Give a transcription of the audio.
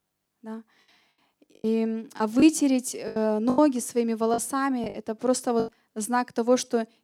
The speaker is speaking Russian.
Да? И, а вытереть э, ноги своими волосами – это просто вот знак того, что